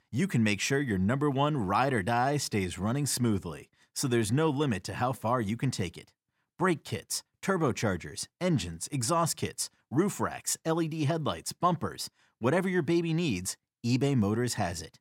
you can make sure your number one ride or die stays running smoothly, so there's no limit to how far you can take it. Brake kits, turbochargers, engines, exhaust kits, roof racks, LED headlights, bumpers, whatever your baby needs, eBay Motors has it.